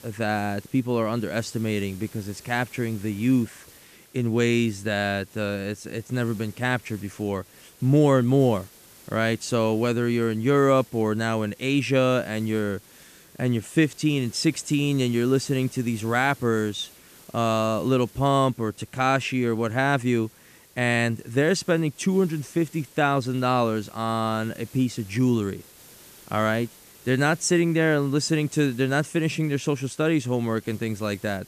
that people are underestimating because it's capturing the youth in ways that uh, it's, it's never been captured before more and more, right? So whether you're in Europe or now in Asia and you're, and you're 15 and 16 and you're listening to these rappers. A uh, little pump or Takashi or what have you, and they're spending two hundred fifty thousand dollars on a piece of jewelry. All right, they're not sitting there and listening to. They're not finishing their social studies homework and things like that.